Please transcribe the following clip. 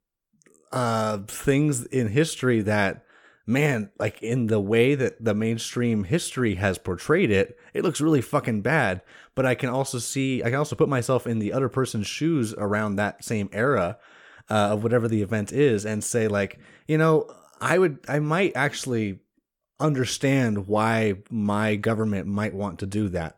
uh, things in history that, man, like in the way that the mainstream history has portrayed it, it looks really fucking bad. but i can also see, i can also put myself in the other person's shoes around that same era uh, of whatever the event is and say, like, you know, i would, i might actually understand why my government might want to do that.